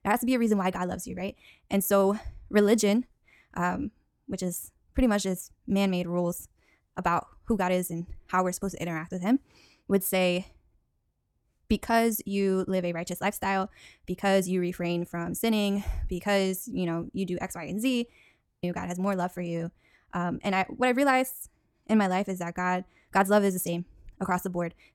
There has to be a reason why God loves you, right? And so, religion, um, which is pretty much just man made rules about who God is and how we're supposed to interact with him, would say, because you live a righteous lifestyle, because you refrain from sinning, because you know you do X, Y, and Z, God has more love for you. Um, and I, what I've realized in my life is that God, God's love is the same across the board.